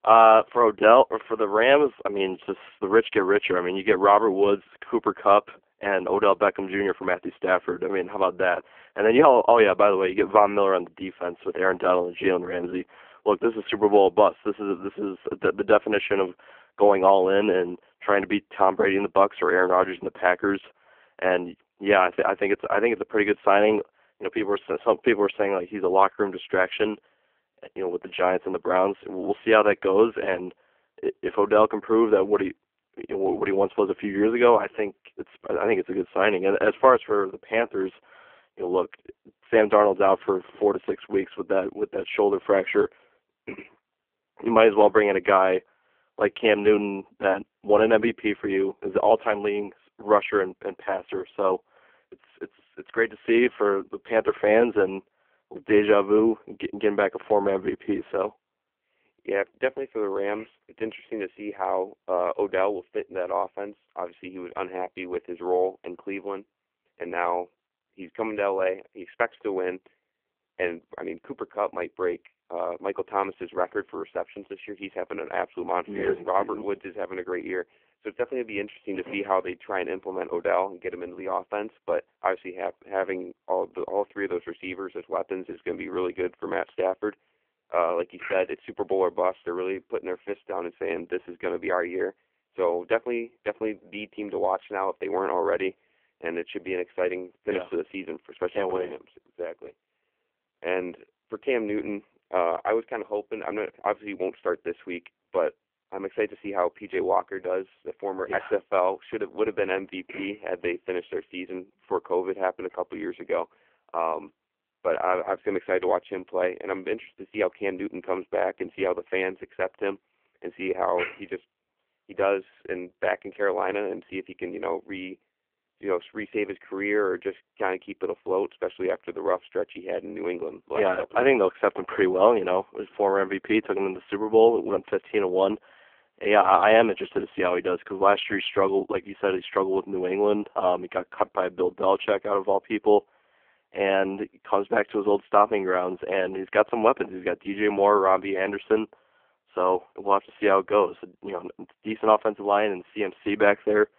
Uh, for Odell, for the Rams, I mean, it's just the rich get richer. I mean, you get Robert Woods, Cooper Cup, and Odell Beckham Jr. for Matthew Stafford. I mean, how about that? And then y'all, oh yeah, by the way, you get Von Miller on the defense with Aaron Donald and Jalen Ramsey. Look, this is Super Bowl bust. This is a, this is a de- the definition of going all in and trying to beat Tom Brady and the Bucks or Aaron Rodgers and the Packers. And yeah, I, th- I think it's I think it's a pretty good signing. You know, people are some people are saying like he's a locker room distraction, you know, with the Giants and the Browns. We'll see how that goes. And if Odell can prove that what he you know, what he once was a few years ago, I think it's I think it's a good signing. And as far as for the Panthers, you know, look, Sam Darnold's out for four to six weeks with that with that shoulder fracture. you might as well bring in a guy like Cam Newton that won an M V P for you, is the all time leading rusher and, and passer. So it's it's it's great to see for the Panther fans and little deja vu and getting, getting back a former MVP. So, yeah, definitely for the Rams. It's interesting to see how uh, Odell will fit in that offense. Obviously, he was unhappy with his role in Cleveland, and now he's coming to L.A. He expects to win, and I mean Cooper Cup might break. Uh, Michael Thomas's record for receptions this year. He's having an absolute monster. Robert Woods is having a great year. So it's definitely going to be interesting to see how they try and implement Odell and get him into the offense. But obviously ha- having all the all three of those receivers as weapons is going to be really good for Matt Stafford. Uh, like you said, it's Super Bowl or bust. They're really putting their fists down and saying this is gonna be our year. So definitely, definitely the team to watch now if they weren't already. And it should be an exciting finish yeah. to the season for especially for Williams. Wait. Exactly. And for cam newton uh, i was kind of hoping i'm not obviously he won't start this week but i'm excited to see how pj walker does the former yeah. xfl should have would have been mvp had they finished their season before covid happened a couple years ago um, but i am excited to watch him play and i'm interested to see how cam newton comes back and see how the fans accept him and see how he just he does and back in carolina and see if he can you know re you know, resave his career or just kind of keep it afloat, especially after the rough stretch he had in New England. Last yeah, couple of years. I think they'll accept him pretty well. You know, former MVP, took him in the Super Bowl, went 15 and one. Yeah, I am interested to see how he does because last year he struggled, like you said, he struggled with New England. Um, he got cut by Bill Belichick out of all people, and he comes back to his old stomping grounds. And he's got some weapons. He's got DJ Moore, Romby Anderson. So we'll have to see how it goes. You know, decent offensive line and CMC back there.